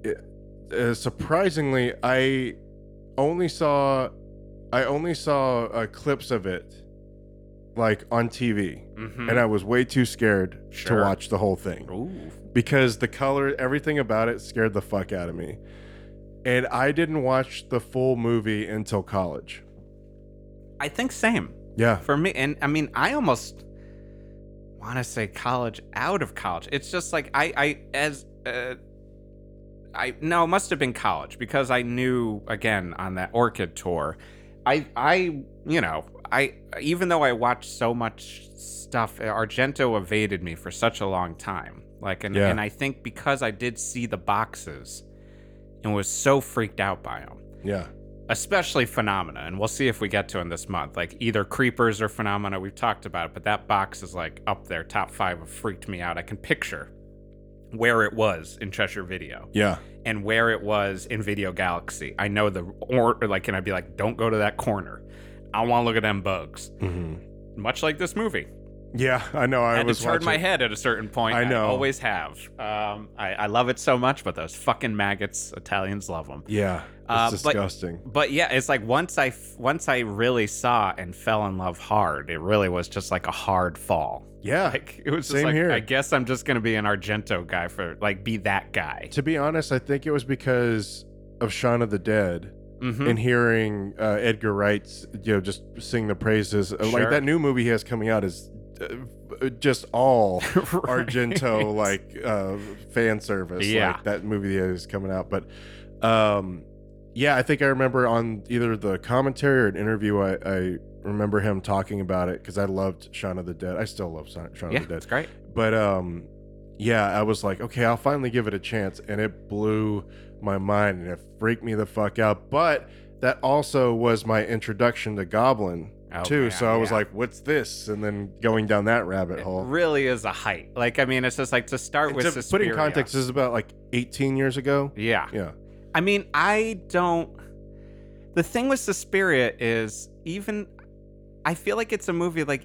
it, uh, surprisingly, I only saw, I only saw a clips of it like on tv mm-hmm. and i was way too scared sure. to watch the whole thing Ooh. because the color everything about it scared the fuck out of me and i didn't watch the full movie until college i think same yeah for me and i mean i almost want to say college out of college it's just like i i as uh, i know it must have been college because i knew again on that orchid tour i i you know I even though I watched so much stuff, Argento evaded me for such a long time. Like, and, yeah. and I think because I did see the boxes and was so freaked out by them, yeah, especially phenomena. And we'll see if we get to them this month, like either creepers or phenomena. We've talked about it, but that box is like up there, top five have freaked me out. I can picture where it was in Cheshire Video, yeah, and where it was in Video Galaxy. I know the or like, and I'd be like, don't go to that corner. I want to look at them bugs, mm-hmm. much like this movie. Yeah, I know. I Had was turned my head at a certain point. I, I know. Always have. Um, I I love it so much, but those fucking maggots. Italians love them. Yeah, uh, disgusting. But, but yeah, it's like once I once I really saw and fell in love hard. It really was just like a hard fall. Yeah, like, it was same just like, here. I guess I'm just gonna be an Argento guy for like be that guy. To be honest, I think it was because of Shaun of the Dead. Mm-hmm. And hearing uh, Edgar Wrights, you know, just sing the praises sure. like that new movie he has coming out is just all right. Argento uh, yeah. like fan service. that movie is coming out. But um, yeah, I think I remember on either the commentary or an interview, I, I remember him talking about it because I loved Shaun of the Dead. I still love Shaun of the yeah, Dead. It's great. But um, yeah, I was like, okay, I'll finally give it a chance, and it blew. My mind and it freaked me the fuck out, but that also was my introduction to Goblin oh, too. Yeah, so I was yeah. like, "What's this?" And then going down that rabbit it hole really is a height. Like, I mean, it's just like to start and with putting context this is about like eighteen years ago. Yeah, yeah. I mean, I don't. The thing with Suspiria is even I feel like it's a movie.